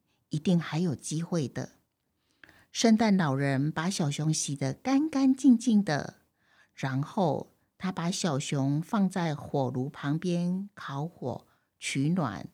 ，一定还有机会的。圣诞老人把小熊洗得干干净净的，然后他把小熊放在火炉旁边烤火。取暖